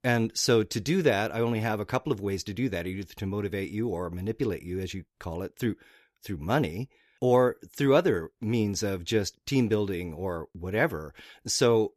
and so to do that i only have a couple of ways to do that either to motivate you or manipulate you as you call it through through money or through other means of just team building or whatever so